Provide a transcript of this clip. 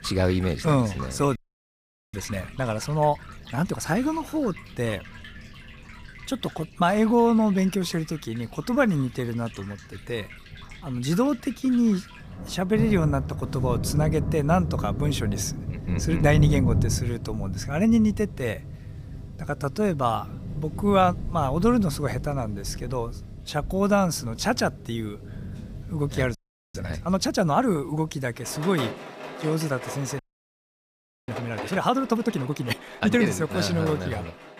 違うイメージなんですね。そうですね。だからその、なんていうか、最後の方って、ちょっと英語の勉強してるときに言葉に似てるなと思ってて、自動的に喋れるようになった言葉をつなげて、なんとか文章にする,、うんうんうん、する、第二言語ってすると思うんですが、あれに似てて、だから例えば、僕は、まあ、踊るのすごい下手なんですけど、社交ダンスのチャチャっていう動きあるじゃないですか。はい、あの、チャチャのある動きだけすごい上手だって先生に褒められて、それはハードル飛ぶ時の動きに似てるんですよ、腰の動きが。